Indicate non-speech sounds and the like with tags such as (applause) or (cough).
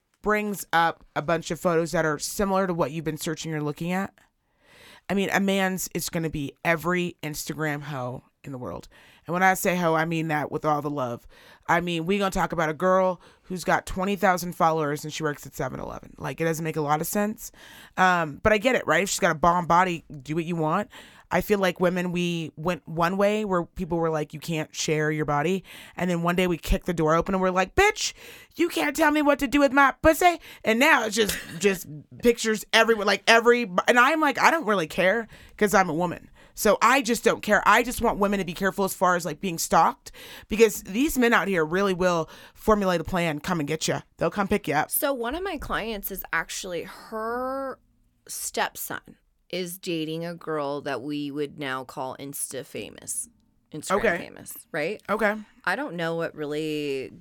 brings up a bunch of photos that are similar to what you've been searching or looking at. I mean, a man's it's going to be every Instagram hoe in the world. And when I say hoe, I mean that with all the love. I mean, we going to talk about a girl who's got 20,000 followers and she works at 7-Eleven. Like it doesn't make a lot of sense. Um, but I get it, right? If she's got a bomb body, do what you want i feel like women we went one way where people were like you can't share your body and then one day we kicked the door open and we're like bitch you can't tell me what to do with my pussy and now it's just just (laughs) pictures everyone like every and i'm like i don't really care because i'm a woman so i just don't care i just want women to be careful as far as like being stalked because these men out here really will formulate a plan come and get you they'll come pick you up so one of my clients is actually her stepson is dating a girl that we would now call insta famous. Insta okay. famous, right? Okay. I don't know what really